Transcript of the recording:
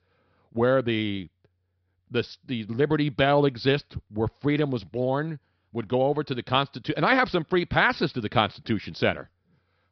where the the, the Liberty Bell exists, where freedom was born? Would go over to the Constitution. And I have some free passes to the Constitution Center.